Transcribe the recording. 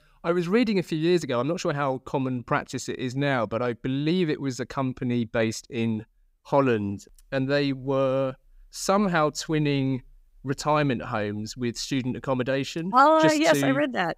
I was reading a few years ago. I'm not sure how common practice it is now, but I believe it was a company based in Holland. And they were somehow twinning retirement homes with student accommodation. Oh uh, yes, to... I read that.